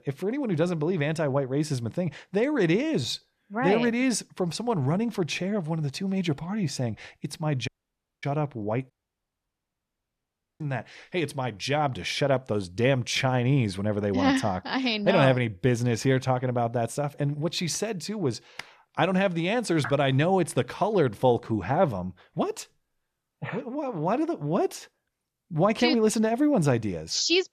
if for anyone who doesn't believe anti-white racism thing, there it is. Right. There it is, from someone running for chair of one of the two major parties, saying it's my job shut up white people Imagine that! Hey, it's my job to shut up those damn Chinese whenever they want to talk. I know. they don't have any business here talking about that stuff. And what she said too was, "I don't have the answers, but I know it's the colored folk who have them." What? Why do the what? Why can't Dude, we listen to everyone's ideas? She's